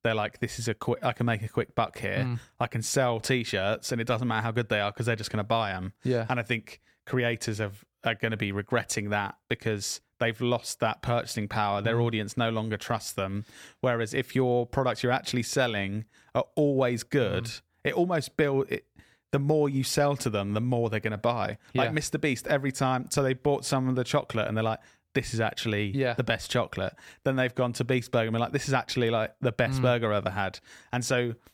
they're like this is a quick I can make a quick buck here mm. I can sell t-shirts and it doesn't matter how good they are because they're just gonna buy them yeah and I think creators have are gonna be regretting that because they've lost that purchasing power, their mm. audience no longer trust them. Whereas if your products you're actually selling are always good, mm. it almost builds, it the more you sell to them, the more they're gonna buy. Yeah. Like Mr Beast, every time so they bought some of the chocolate and they're like, This is actually yeah. the best chocolate. Then they've gone to Beast Burger and be like, this is actually like the best mm. burger I ever had. And so